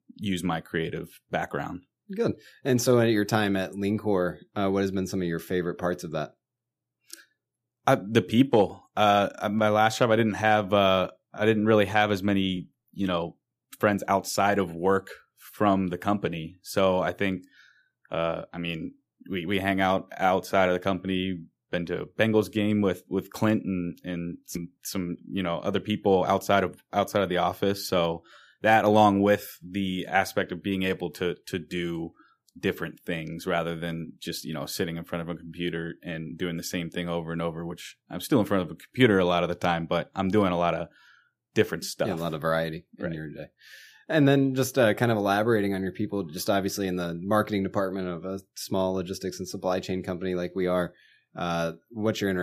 Use my creative background, good, and so at your time at Leancore, uh what has been some of your favorite parts of that uh the people uh my last job i didn't have uh I didn't really have as many you know friends outside of work from the company, so I think uh i mean we we hang out outside of the company been to a bengal's game with with clinton and, and some some you know other people outside of outside of the office so that along with the aspect of being able to, to do different things rather than just, you know, sitting in front of a computer and doing the same thing over and over, which I'm still in front of a computer a lot of the time, but I'm doing a lot of different stuff. Yeah, a lot of variety in right. your day. And then just uh, kind of elaborating on your people, just obviously in the marketing department of a small logistics and supply chain company like we are, uh, what's your